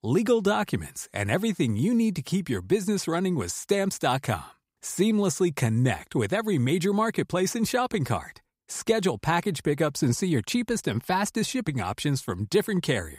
legal documents, and everything you need to keep your business running with Stamps.com seamlessly connect with every major marketplace and shopping cart. Schedule package pickups and see your cheapest and fastest shipping options from different